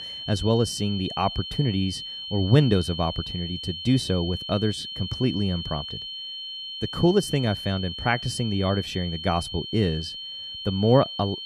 as well as seeing the opportunities or windows of opportunity to do so with others completely unprompted. The coolest thing i've found in practicing the art of sharing the gospel is the more al-